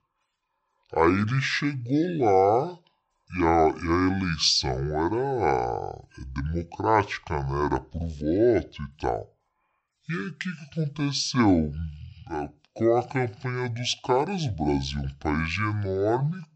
Aí ele chegou lá e a, e a eleição era democrática, né? Era por voto e tal. E aí o que, que aconteceu? Com a campanha dos caras, o do Brasil, um país de enorme,